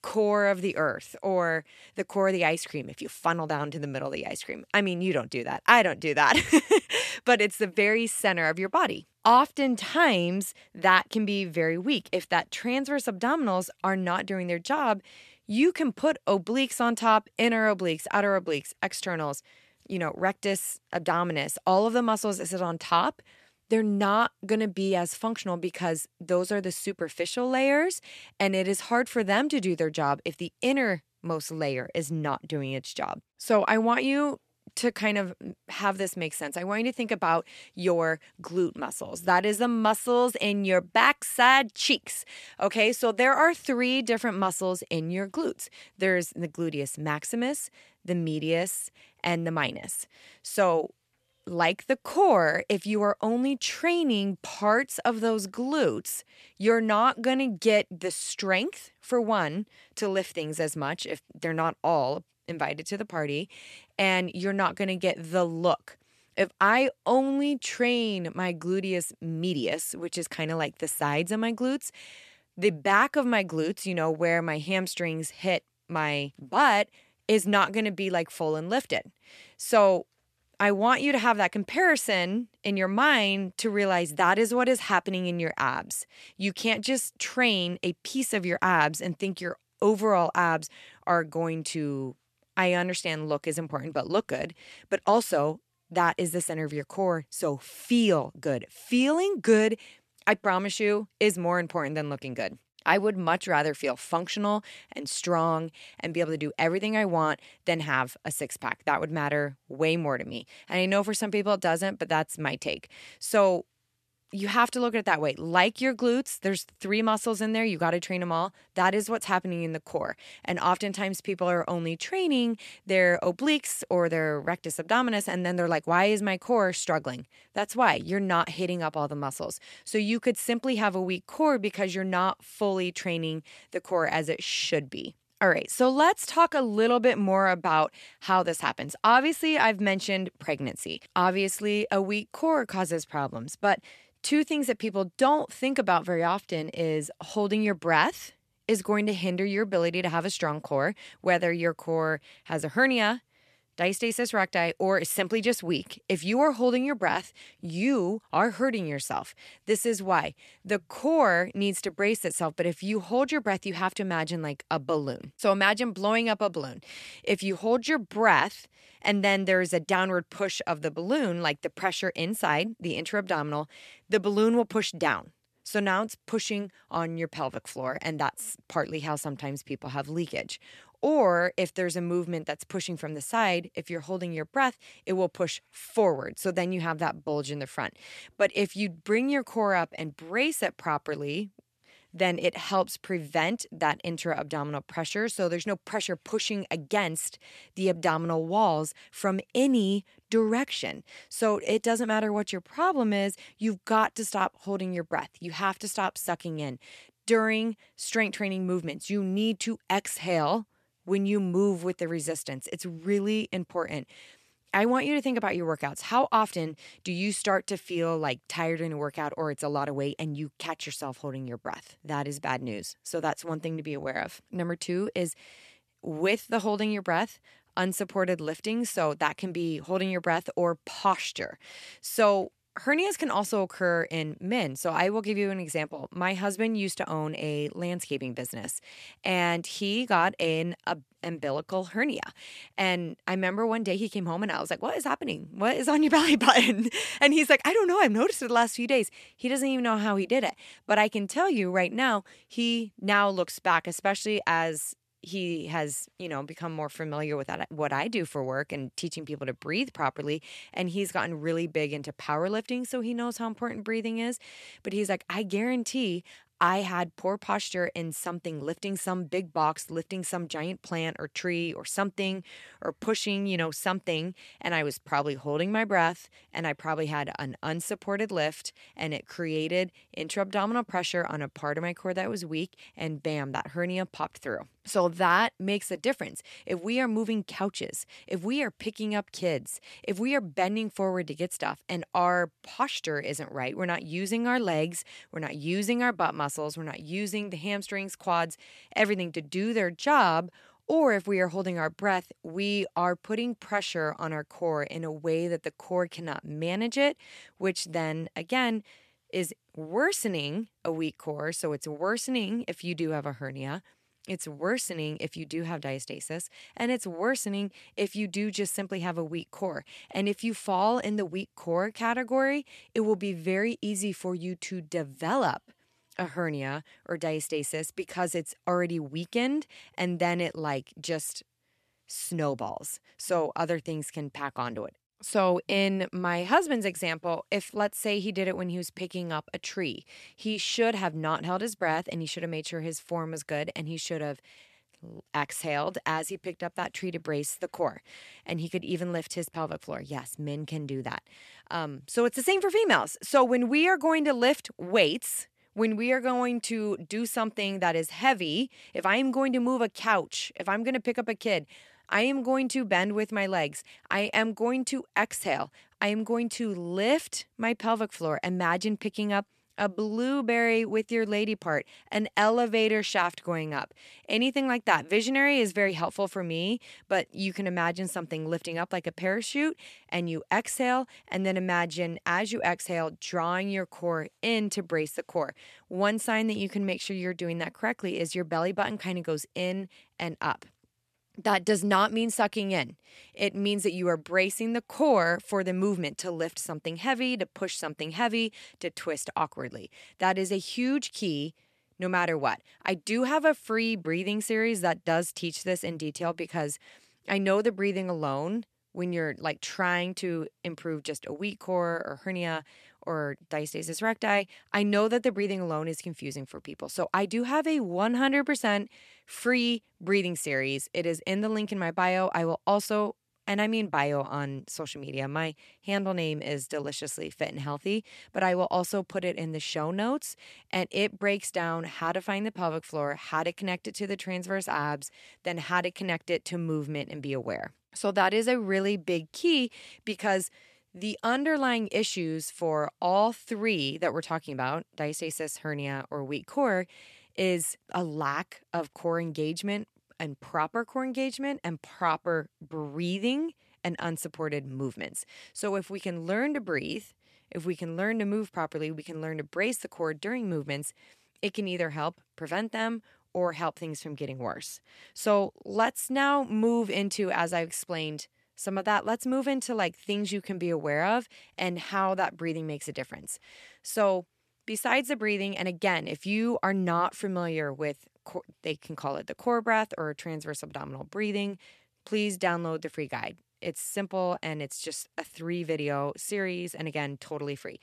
core of the earth or the core of the ice cream if you funnel down to the middle of the ice cream. I mean, you don't do that. I don't do that. but it's the very center of your body. Oftentimes, that can be very weak. If that transverse abdominals are not doing their job, you can put obliques on top inner obliques, outer obliques, externals. You know, rectus abdominis. All of the muscles, is it on top? They're not going to be as functional because those are the superficial layers, and it is hard for them to do their job if the innermost layer is not doing its job. So I want you. To kind of have this make sense, I want you to think about your glute muscles. That is the muscles in your backside cheeks. Okay, so there are three different muscles in your glutes there's the gluteus maximus, the medius, and the minus. So, like the core, if you are only training parts of those glutes, you're not going to get the strength for one to lift things as much if they're not all invited to the party. And you're not gonna get the look. If I only train my gluteus medius, which is kind of like the sides of my glutes, the back of my glutes, you know, where my hamstrings hit my butt, is not gonna be like full and lifted. So I want you to have that comparison in your mind to realize that is what is happening in your abs. You can't just train a piece of your abs and think your overall abs are going to. I understand look is important, but look good. But also, that is the center of your core. So, feel good. Feeling good, I promise you, is more important than looking good. I would much rather feel functional and strong and be able to do everything I want than have a six pack. That would matter way more to me. And I know for some people it doesn't, but that's my take. So, you have to look at it that way like your glutes there's three muscles in there you got to train them all that is what's happening in the core and oftentimes people are only training their obliques or their rectus abdominis and then they're like why is my core struggling that's why you're not hitting up all the muscles so you could simply have a weak core because you're not fully training the core as it should be all right so let's talk a little bit more about how this happens obviously i've mentioned pregnancy obviously a weak core causes problems but Two things that people don't think about very often is holding your breath is going to hinder your ability to have a strong core, whether your core has a hernia diastasis recti or is simply just weak if you are holding your breath you are hurting yourself this is why the core needs to brace itself but if you hold your breath you have to imagine like a balloon so imagine blowing up a balloon if you hold your breath and then there is a downward push of the balloon like the pressure inside the intra-abdominal the balloon will push down so now it's pushing on your pelvic floor, and that's partly how sometimes people have leakage. Or if there's a movement that's pushing from the side, if you're holding your breath, it will push forward. So then you have that bulge in the front. But if you bring your core up and brace it properly, then it helps prevent that intra abdominal pressure. So there's no pressure pushing against the abdominal walls from any direction. So it doesn't matter what your problem is, you've got to stop holding your breath. You have to stop sucking in. During strength training movements, you need to exhale when you move with the resistance. It's really important. I want you to think about your workouts. How often do you start to feel like tired in a workout or it's a lot of weight and you catch yourself holding your breath? That is bad news. So, that's one thing to be aware of. Number two is with the holding your breath, unsupported lifting. So, that can be holding your breath or posture. So, Hernias can also occur in men. So, I will give you an example. My husband used to own a landscaping business and he got an umbilical hernia. And I remember one day he came home and I was like, What is happening? What is on your belly button? And he's like, I don't know. I've noticed it the last few days. He doesn't even know how he did it. But I can tell you right now, he now looks back, especially as he has you know become more familiar with that, what I do for work and teaching people to breathe properly and he's gotten really big into powerlifting so he knows how important breathing is but he's like i guarantee I had poor posture in something, lifting some big box, lifting some giant plant or tree or something, or pushing, you know, something. And I was probably holding my breath and I probably had an unsupported lift and it created intra abdominal pressure on a part of my core that was weak. And bam, that hernia popped through. So that makes a difference. If we are moving couches, if we are picking up kids, if we are bending forward to get stuff and our posture isn't right, we're not using our legs, we're not using our butt muscles. We're not using the hamstrings, quads, everything to do their job. Or if we are holding our breath, we are putting pressure on our core in a way that the core cannot manage it, which then again is worsening a weak core. So it's worsening if you do have a hernia, it's worsening if you do have diastasis, and it's worsening if you do just simply have a weak core. And if you fall in the weak core category, it will be very easy for you to develop. A hernia or diastasis because it's already weakened and then it like just snowballs. So other things can pack onto it. So, in my husband's example, if let's say he did it when he was picking up a tree, he should have not held his breath and he should have made sure his form was good and he should have exhaled as he picked up that tree to brace the core and he could even lift his pelvic floor. Yes, men can do that. Um, so, it's the same for females. So, when we are going to lift weights, when we are going to do something that is heavy, if I am going to move a couch, if I'm going to pick up a kid, I am going to bend with my legs. I am going to exhale. I am going to lift my pelvic floor. Imagine picking up. A blueberry with your lady part, an elevator shaft going up, anything like that. Visionary is very helpful for me, but you can imagine something lifting up like a parachute and you exhale, and then imagine as you exhale, drawing your core in to brace the core. One sign that you can make sure you're doing that correctly is your belly button kind of goes in and up. That does not mean sucking in. It means that you are bracing the core for the movement to lift something heavy, to push something heavy, to twist awkwardly. That is a huge key, no matter what. I do have a free breathing series that does teach this in detail because I know the breathing alone, when you're like trying to improve just a weak core or hernia. Or diastasis recti, I know that the breathing alone is confusing for people. So I do have a 100% free breathing series. It is in the link in my bio. I will also, and I mean bio on social media, my handle name is deliciously fit and healthy, but I will also put it in the show notes and it breaks down how to find the pelvic floor, how to connect it to the transverse abs, then how to connect it to movement and be aware. So that is a really big key because. The underlying issues for all three that we're talking about, diastasis, hernia, or weak core, is a lack of core engagement and proper core engagement and proper breathing and unsupported movements. So, if we can learn to breathe, if we can learn to move properly, we can learn to brace the core during movements, it can either help prevent them or help things from getting worse. So, let's now move into, as I've explained, some of that. Let's move into like things you can be aware of and how that breathing makes a difference. So, besides the breathing and again, if you are not familiar with core, they can call it the core breath or transverse abdominal breathing, please download the free guide. It's simple and it's just a three video series and again, totally free.